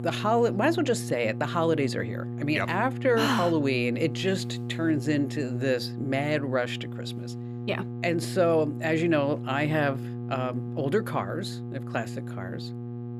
the holiday might as well just say it. The holidays are here. I mean, yep. after Halloween, it just turns into this mad rush to Christmas. Yeah. And so, as you know, I have um, older cars. I have classic cars.